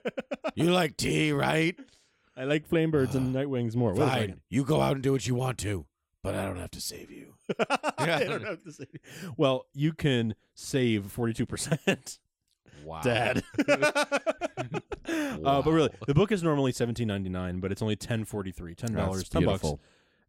you like tea, right? I like flame birds uh, and Nightwings more. Fine. You, you go what? out and do what you want to but i don't have to save you. I don't have to save you. Well, you can save 42%. wow. Dad. wow. uh, but really, the book is normally 17.99 but it's only 43 $10.43.